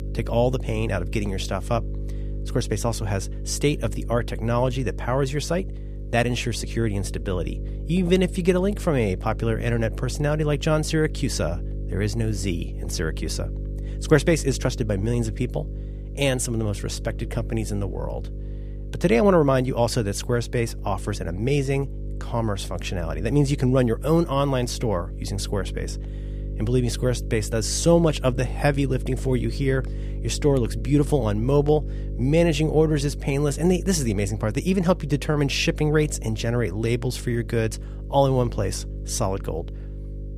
take all the pain out of getting your stuff up. Squarespace also has state of the art technology that powers your site that ensures security and stability. Even if you get a link from a popular internet personality like John Syracusa, there is no Z in Syracusa. Squarespace is trusted by millions of people and some of the most respected companies in the world. But today I want to remind you also that Squarespace offers an amazing commerce functionality. That means you can run your own online store using Squarespace. And believe me, Squarespace does so much of the heavy lifting for you here. Your store looks beautiful on mobile. Managing orders is painless. And they, this is the amazing part they even help you determine shipping rates and generate labels for your goods all in one place, solid gold.